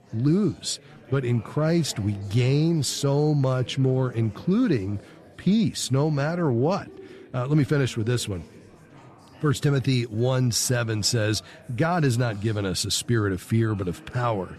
lose. But in Christ, we gain so much more, including peace, no matter what. Uh, let me finish with this one. 1 Timothy 1 7 says, God has not given us a spirit of fear, but of power